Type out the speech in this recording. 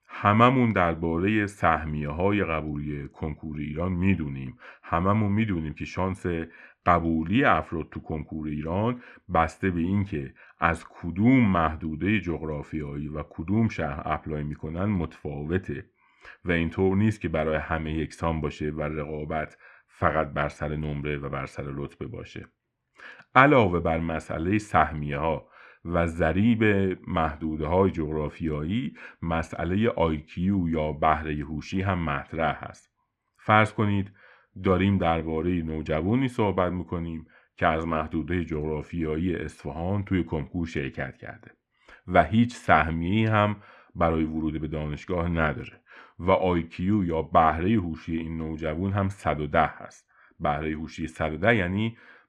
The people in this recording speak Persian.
هممون درباره سهمیه های قبولی کنکور ایران میدونیم هممون میدونیم که شانس قبولی افراد تو کنکور ایران بسته به اینکه از کدوم محدوده جغرافیایی و کدوم شهر اپلای میکنن متفاوته و اینطور نیست که برای همه یکسان باشه و رقابت فقط بر سر نمره و بر سر لطفه باشه علاوه بر مسئله سهمیه ها و ذریب محدودهای جغرافی های جغرافیایی مسئله آیکیو یا بهره هوشی هم مطرح هست فرض کنید داریم درباره نوجوانی صحبت میکنیم که از محدوده جغرافیایی اصفهان توی کمکور شرکت کرده و هیچ سهمیه هم برای ورود به دانشگاه نداره و آیکیو یا بهره هوشی این نوجوان هم 110 هست بهره هوشی 110 یعنی